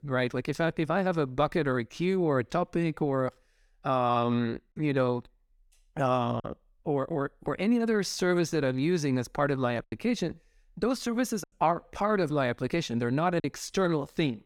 right? Like if I if I have a bucket or a queue or a topic or um, you know, uh, or or or any other service that I'm using as part of my application, those services are part of my application. They're not an external thing.